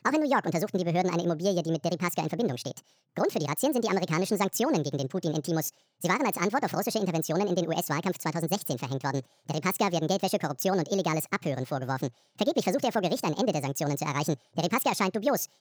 Auch in New York untersuchten die Behörden eine Immobilie, die mit Deripaska in Verbindung steht. Grund für die Razzien sind die amerikanischen Sanktionen gegen den Putin Intimus, Sie waren als Antwort auf russische Interventionen in den US-Wahlkampf 2016 verhängt worden. Der Ripaska werden Geldwäsche, Korruption und illegales Abhören vorgeworfen. Vergeblich versuchte er vor Gericht ein Ende der Sanktionen zu erreichen. Der Ripaska erscheint dubios.